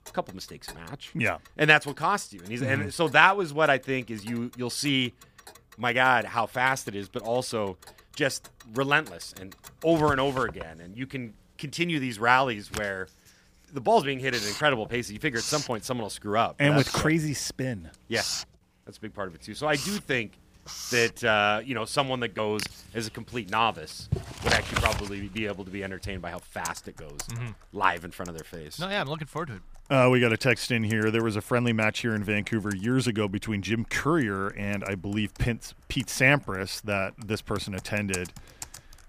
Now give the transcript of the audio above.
a couple mistakes a match. Yeah. And that's what costs you. And he's mm-hmm. and so that was what I think is you you'll see, my God, how fast it is, but also just relentless and over and over again. And you can continue these rallies where the ball's being hit at an incredible pace. You figure at some point someone'll screw up. And with crazy it. spin. Yes. That's a big part of it too. So I do think that uh, you know, someone that goes as a complete novice would actually probably be able to be entertained by how fast it goes mm-hmm. live in front of their face. No, Yeah, I'm looking forward to it. Uh, we got a text in here. There was a friendly match here in Vancouver years ago between Jim Courier and I believe Pint's Pete Sampras. That this person attended